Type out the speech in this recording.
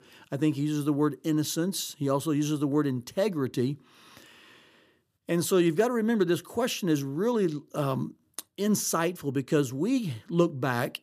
I think he uses the word innocence. He also uses the word integrity. And so you've got to remember this question is really um, insightful because we look back,